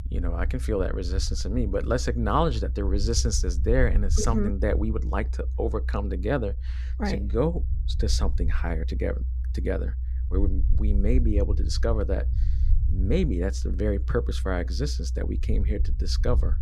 you know i can feel that resistance in me but let's acknowledge that the resistance is there and it's mm-hmm. something that we would like to overcome together right. to go to something higher together together where we, we may be able to discover that maybe that's the very purpose for our existence that we came here to discover